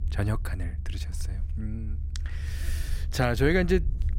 저녁하을 들으셨어요. 음. 자, 저희가 이제